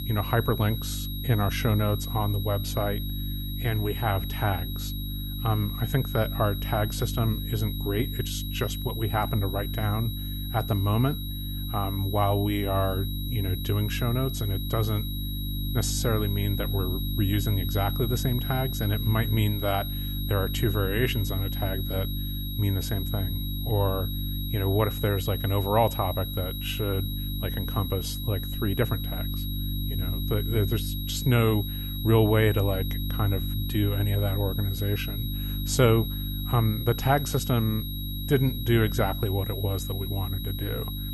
you know hyperlinks in our show notes on the website and we have tags um, i think that our tag system isn't great it's just what we happen to write down at the moment um, while we are you know doing show notes and it doesn't Necessarily mean that we're reusing exactly the same tags. And it might mean that there are two variations on a tag that mean the same thing. Or, you know, what if there's like an overall topic that should like encompass like three different tags? You know, but there's just no real way to like kind of do any of that organization. So um, the tag system didn't do exactly what it was that we wanted to do.